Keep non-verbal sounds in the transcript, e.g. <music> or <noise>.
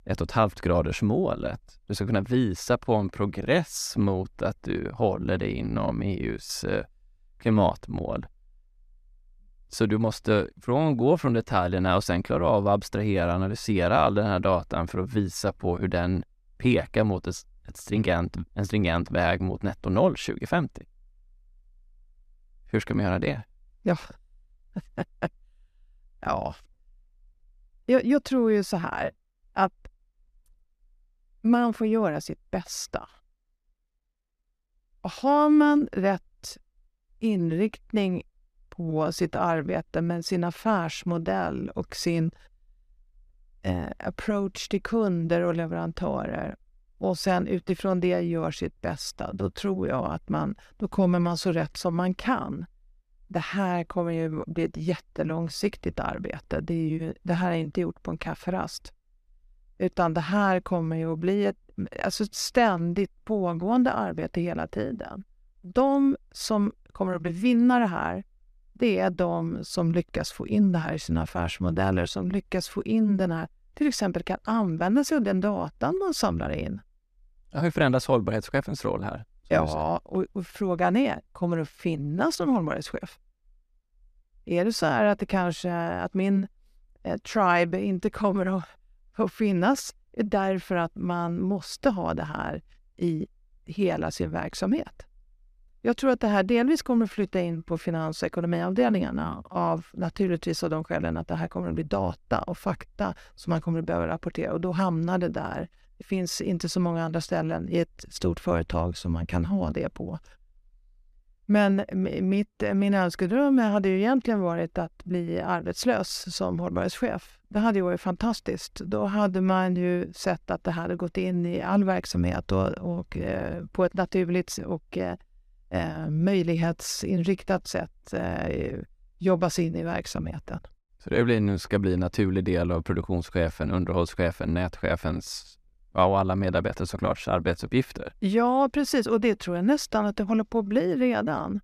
ett och ett och 15 målet. Du ska kunna visa på en progress mot att du håller dig inom EUs klimatmål. Så du måste från, gå från detaljerna och sen klara av att abstrahera, analysera all den här datan för att visa på hur den peka mot ett stringent, en stringent väg mot netto noll 2050. Hur ska man göra det? Ja, <laughs> ja. Jag, jag tror ju så här att man får göra sitt bästa. Och har man rätt inriktning på sitt arbete med sin affärsmodell och sin approach till kunder och leverantörer och sen utifrån det gör sitt bästa, då tror jag att man då kommer man så rätt som man kan. Det här kommer ju att bli ett jättelångsiktigt arbete. Det, är ju, det här är inte gjort på en kafferast, utan det här kommer ju att bli ett, alltså ett ständigt pågående arbete hela tiden. De som kommer att bli vinna det här det är de som lyckas få in det här i sina affärsmodeller, som lyckas få in den här, till exempel kan använda sig av den datan man samlar in. Jag har ju förändrats hållbarhetschefens roll här. Ja, och, och frågan är, kommer det att finnas någon hållbarhetschef? Är det så här att det kanske, att min eh, tribe inte kommer att, att finnas därför att man måste ha det här i hela sin verksamhet? Jag tror att det här delvis kommer att flytta in på finans och ekonomiavdelningarna av naturligtvis av de skälen att det här kommer att bli data och fakta som man kommer att behöva rapportera och då hamnar det där. Det finns inte så många andra ställen i ett stort företag som man kan ha det på. Men mitt, min önskedröm hade ju egentligen varit att bli arbetslös som hållbarhetschef. Det hade ju varit fantastiskt. Då hade man ju sett att det hade gått in i all verksamhet och, och eh, på ett naturligt och eh, Eh, möjlighetsinriktat sätt eh, jobba sig in i verksamheten. Så det blir, nu ska bli en naturlig del av produktionschefen, underhållschefen, nätchefens ja, och alla medarbetare såklart arbetsuppgifter? Ja, precis. Och det tror jag nästan att det håller på att bli redan.